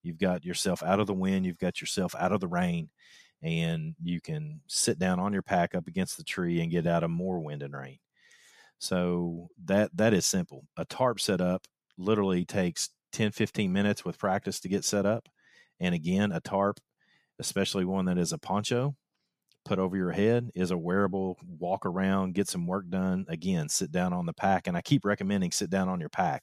you've got yourself out of the wind you've got yourself out of the rain and you can sit down on your pack up against the tree and get out of more wind and rain so that that is simple a tarp setup literally takes 10 15 minutes with practice to get set up and again a tarp especially one that is a poncho put over your head is a wearable walk around get some work done again sit down on the pack and i keep recommending sit down on your